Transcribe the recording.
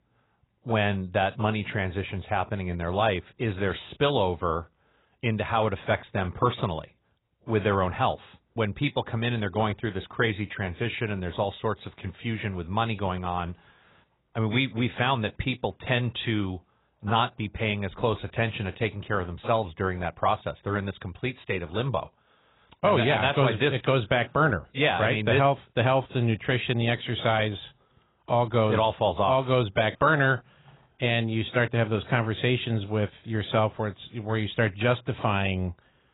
when that money transitions happening in their life is there spillover into how it affects them personally with their own health. When people come in and they're going through this crazy transition and there's all sorts of confusion with money going on, I mean we, we found that people tend to not be paying as close attention to taking care of themselves during that process. They're in this complete state of limbo. Oh and, yeah, and that's goes, why this it goes back burner. Yeah, right. I mean, the it, health, the health, the nutrition, the exercise, all goes. It all falls off. All goes back burner, and you start to have those conversations with yourself, where it's where you start justifying